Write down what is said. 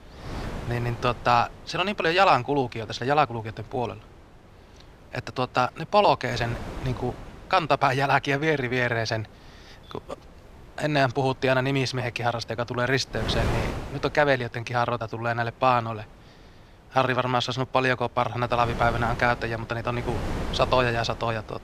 Niin, niin tota, siellä on niin paljon jalankulukijoita tässä jalankulukijoiden puolella, että tota, ne polkee sen kantapäänjälkiä kantapäin jälkiä puhuttiin aina nimismiehenkin harrasta, joka tulee risteykseen, niin nyt on kävelijöidenkin harrota tulee näille paanoille. Harri varmaan olisi paljonko parhaana talvipäivänä on käyttäjiä, mutta niitä on niin satoja ja satoja.